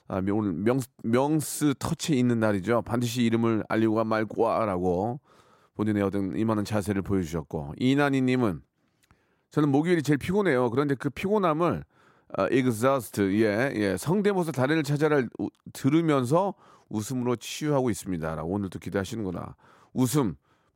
아, 명, 명, 명스 터치 있는 날이죠. 반드시 이름을 알리고 가말고 와라고 본인의 이만한 자세를 보여주셨고 이난희님은 저는 목요일이 제일 피곤해요. 그런데 그 피곤함을 에그스우스예예 uh, 예. 성대모사 다리를 찾아를 들으면서 웃음으로 치유하고 있습니다라고 오늘도 기대하시는구나 웃음